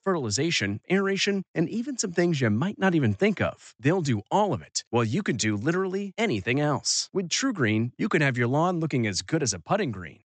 fertilization, aeration, and even some things you might not even think of. They'll do all of it, while well, you can do literally anything else. With True Green, you can have your lawn looking as good as a putting green.